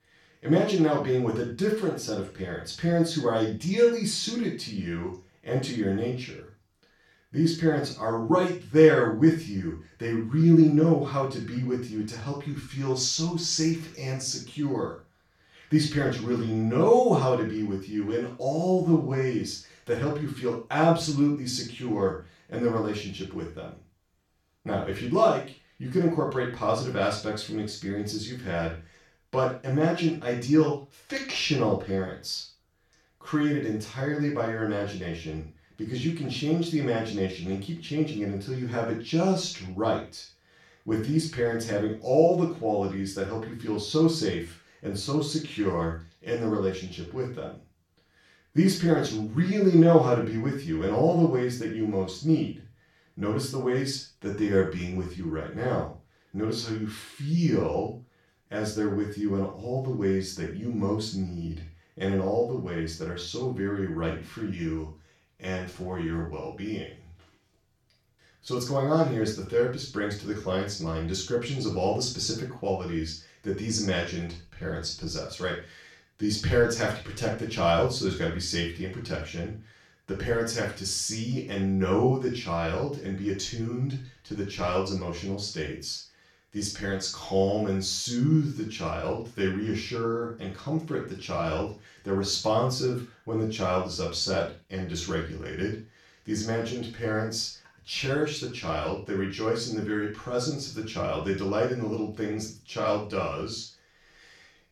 Imagine now being with a different set of parents, parents who are ideally suited to you and to your nature. These parents are right there with you. They really know how to be with you to help you feel so safe and secure. These parents really know how to be with you in all the ways that help you feel absolutely secure in the relationship with them. Now, if you'd like, you can incorporate positive aspects from experiences you've had. But imagine ideal fictional parents created entirely by your imagination because you can change the imagination and keep changing it until you have it just right. With these parents having all the qualities that help you feel so safe and so secure in the relationship with them. These parents really know how to be with you in all the ways that you most need. Notice the ways that they are being with you right now. Notice how you feel. As they're with you in all the ways that you most need and in all the ways that are so very right for you and for your well being. So, what's going on here is the therapist brings to the client's mind descriptions of all the specific qualities that these imagined parents possess, right? These parents have to protect the child, so there's got to be safety and protection. The parents have to see and know the child and be attuned to the child's emotional states. These parents calm and soothe the child. They reassure and comfort the child. They're responsive when the child is upset and dysregulated. These imagined parents cherish the child. They rejoice in the very presence of the child. They delight in the little things that the child does.